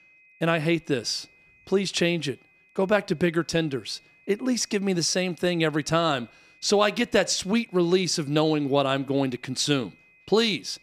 And I hate this. Please change it. Go back to bigger tenders. At least give me the same thing every time, so I get that sweet release of knowing what I'm going to consume. Please